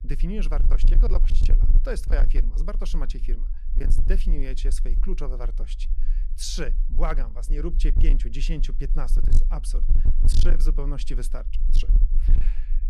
Definiujesz wartości jako dla właściciela. To jest twoja firma. Z Bartoszy macie firmę. Więc definiujecie swoje kluczowe wartości. Trzy. Błagam was, nie róbcie pięciu, dziesięciu, piętnastu. To jest absurd. Trzy w zupełności wystarczy. Trzy.